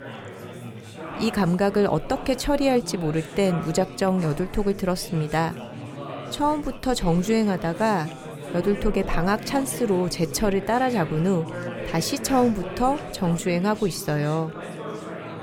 이 감각을 어떻게 처리할지 모를 땐 무작정 여둘톡을 들었습니다. 처음부터 정주행하다가 여둘톡의 방학 찬스로 제철을 따라잡은 후 다시 처음부터 정주행하고 있어요.